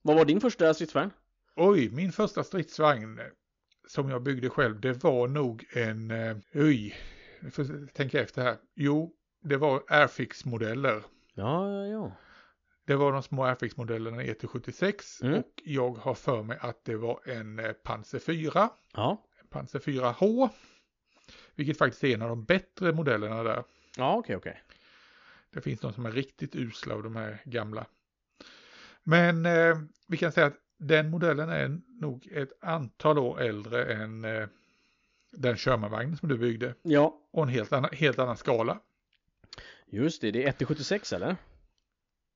Vad var din första stridsvagn? Oj, min första stridsvagn som jag byggde själv. Det var nog en, oj, jag jag tänk efter här. Jo, det var Airfix-modeller. Ja, ja. Det var de små FX-modellerna 1-76 mm. och jag har för mig att det var en Panzer 4. Ja. Panser 4H. Vilket faktiskt är en av de bättre modellerna där. Ja, okej, okay, okej. Okay. Det finns de som är riktigt usla av de här gamla. Men eh, vi kan säga att den modellen är nog ett antal år äldre än eh, den sherman som du byggde. Ja. Och en helt annan, helt annan skala. Just det, det är 1 76 eller?